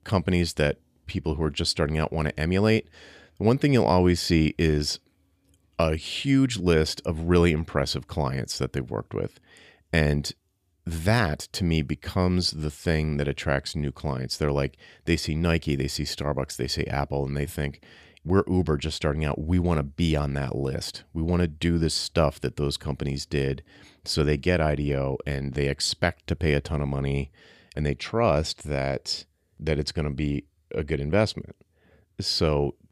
companies that people who are just starting out want to emulate one thing you'll always see is a huge list of really impressive clients that they've worked with and that to me becomes the thing that attracts new clients they're like they see nike they see starbucks they see apple and they think we're uber just starting out we want to be on that list we want to do this stuff that those companies did so they get ido and they expect to pay a ton of money and they trust that that it's going to be a good investment so